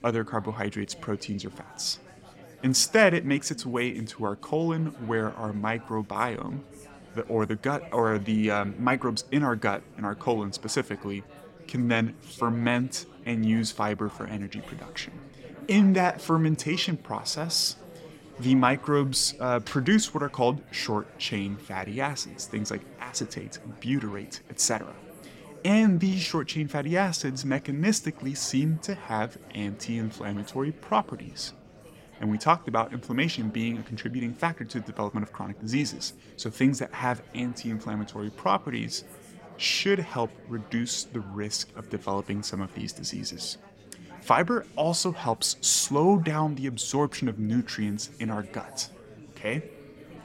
other carbohydrates proteins or fats instead it makes its way into our colon where our microbiome the, or the gut or the um, microbes in our gut and our colon specifically can then ferment and use fiber for energy production in that fermentation process the microbes uh, produce what are called short-chain fatty acids things like acetate butyrate etc and these short-chain fatty acids mechanistically seem to have anti-inflammatory properties and we talked about inflammation being a contributing factor to the development of chronic diseases so things that have anti-inflammatory properties should help reduce the risk of developing some of these diseases Fiber also helps slow down the absorption of nutrients in our gut. Okay.